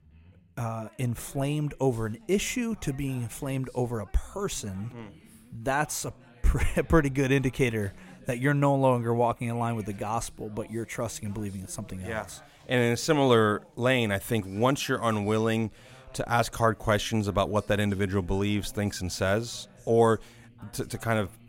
uh inflamed over an issue to being inflamed over a person mm. that's a pretty good indicator that you're no longer walking in line with the gospel, but you're trusting and believing in something else. Yeah. And in a similar lane, I think once you're unwilling to ask hard questions about what that individual believes, thinks, and says, or to, to kind of